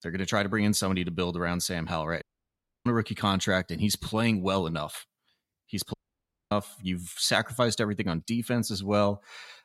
going to try to bring in somebody to build around Sam Howell right in a rookie contract and he's playing well enough. He's playing enough. You've sacrificed everything on defense as well.